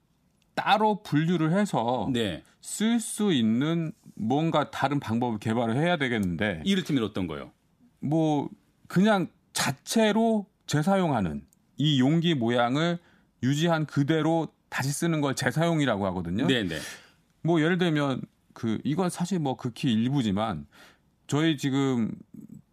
따로 분류를 해서 네. 쓸수 있는 뭔가 다른 방법을 개발을 해야 되겠는데 이를테면 어떤 거예요 뭐 그냥 자체로 재사용하는 이 용기 모양을 유지한 그대로 다시 쓰는 걸 재사용이라고 하거든요 네네. 뭐 예를 들면 그 이건 사실 뭐 극히 일부지만 저희 지금